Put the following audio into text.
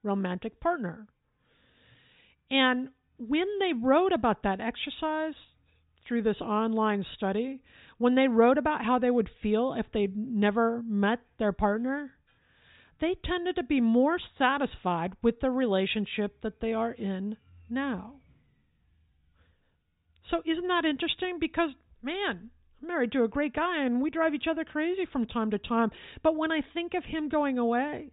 romantic partner. And when they wrote about that exercise through this online study, when they wrote about how they would feel if they'd never met their partner, they tended to be more satisfied with the relationship that they are in now. So, isn't that interesting? Because, man, I'm married to a great guy and we drive each other crazy from time to time. But when I think of him going away,